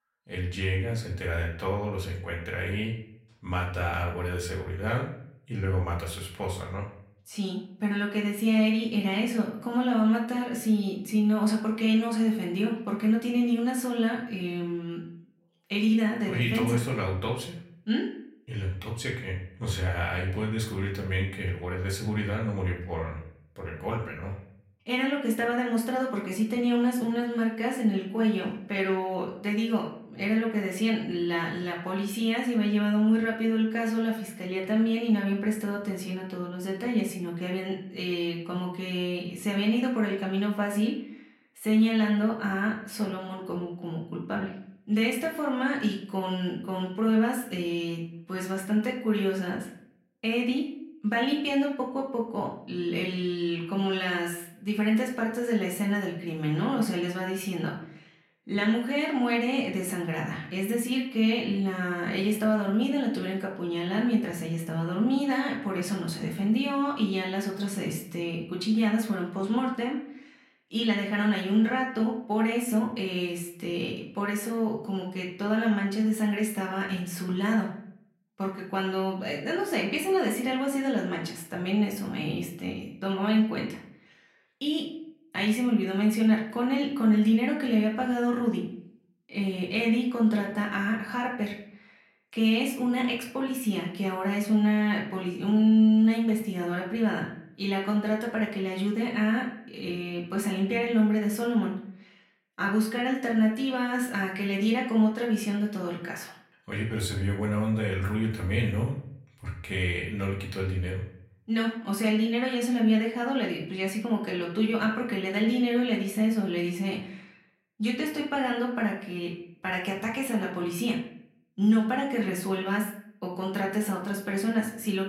él llega, se entera de todo, los encuentra ahí, mata al guardia de seguridad, y luego mata a su esposa, ¿no? Sí, pero lo que decía Eddie era eso, ¿cómo la va a matar si, si no, o sea, ¿por qué no se defendió? Porque no tiene ni una sola eh, herida de Oye, defensa? Oye, y todo eso, la autopsia. ¿Eh? ¿Y la autopsia qué? O sea, ahí pueden descubrir también que el guardia de seguridad no murió por, por el golpe, ¿no? Era lo que estaba demostrado, porque sí tenía unas, unas marcas en el cuello, pero te digo, era lo que decían: la, la policía se había llevado muy rápido el caso, la fiscalía también, y no habían prestado atención a todos los detalles, sino que habían, eh, como que se habían ido por el camino fácil señalando a Solomon como, como culpable. De esta forma y con, con pruebas, eh, pues bastante curiosas, Eddie va limpiando poco a poco el, el, como las diferentes partes de la escena del crimen, ¿no? O sea, les va diciendo: La mujer muere desangrada, es decir, que la, ella estaba dormida, la tuvieron que apuñalar mientras ella estaba dormida, por eso no se defendió y ya las otras este, cuchilladas fueron post-mortem y la dejaron ahí un rato, por eso, este, por eso, como que toda la mancha de sangre estaba en su lado. Porque cuando no sé empiezan a decir algo así de las manchas, también eso me tomaba este, en cuenta. Y ahí se me olvidó mencionar con el con el dinero que le había pagado Rudy, eh, Eddie contrata a Harper, que es una ex policía que ahora es una polic- una investigadora privada y la contrata para que le ayude a eh, pues a limpiar el nombre de Solomon, a buscar alternativas, a que le diera como otra visión de todo el caso. Oye, pero se vio buena onda el ruido también, ¿no? Porque no le quitó el dinero. No, o sea, el dinero ya se le había dejado. Le pues di así como que lo tuyo. Ah, porque le da el dinero y le dice eso. Le dice yo te estoy pagando para que para que ataques a la policía, no para que resuelvas o contrates a otras personas. Si lo